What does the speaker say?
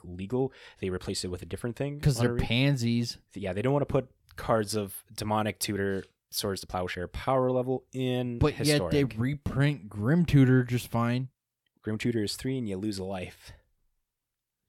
legal. They replaced it with a different thing because they're a, pansies. Yeah, they don't want to put cards of Demonic Tutor, Swords to Plowshare power level in, but historic. yet they reprint Grim Tutor just fine. Grim Tutor is three, and you lose a life.